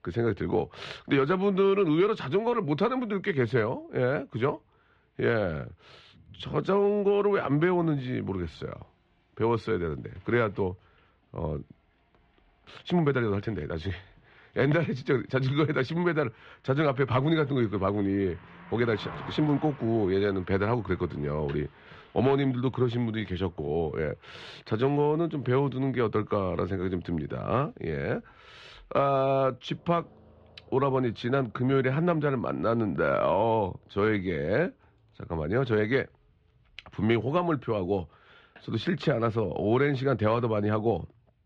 그 생각이 들고. 근데 여자분들은 의외로 자전거를 못하는분들꽤 계세요. 예, 그죠? 예, 자전거를 왜안 배웠는지 모르겠어요. 배웠어야 되는데. 그래야 또 어, 신문 배달이라도 할 텐데 나지. 옛날에 진짜 자전거에다 신문 배달 자전거 앞에 바구니 같은 거 있고 거 바구니 거기에다 신문 꽂고 예전에는 배달하고 그랬거든요 우리 어머님들도 그러신 분들이 계셨고 예 자전거는 좀 배워두는 게 어떨까라는 생각이 좀 듭니다 예아 집합 오라버니 지난 금요일에 한 남자를 만났는데요 어, 저에게 잠깐만요 저에게 분명히 호감을 표하고 저도 싫지 않아서 오랜 시간 대화도 많이 하고